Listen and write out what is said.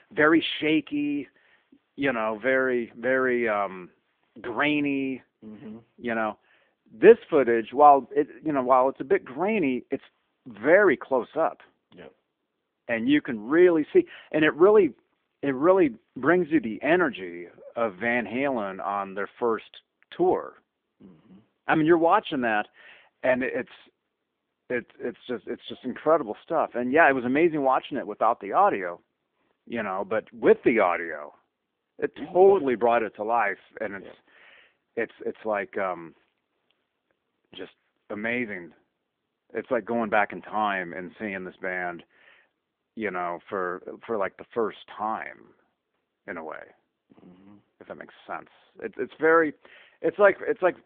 very shaky you know very very um grainy mm-hmm. you know this footage while it you know while it's a bit grainy it's very close up and you can really see and it really it really brings you the energy of Van Halen on their first tour. Mm-hmm. I mean you're watching that and it's it's it's just it's just incredible stuff. And yeah, it was amazing watching it without the audio, you know, but with the audio, it totally yeah. brought it to life and it's yeah. it's it's like um just amazing. It's like going back in time and seeing this band you know for for like the first time in a way mm-hmm. if that makes sense it's it's very it's like it's like